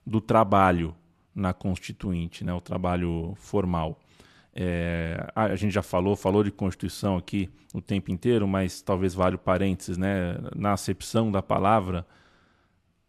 do trabalho na Constituinte, né? O trabalho formal. É, a gente já falou falou de Constituição aqui o tempo inteiro, mas talvez vale o parênteses. Né? Na acepção da palavra,